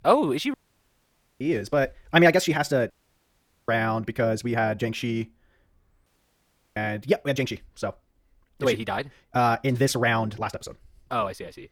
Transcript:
Oh, is she is. But I mean, I guess she has to round because we had Jengshi, and yep yeah, we had Jengshi. So the way he died uh, in this round, last episode. Oh, I see. I see.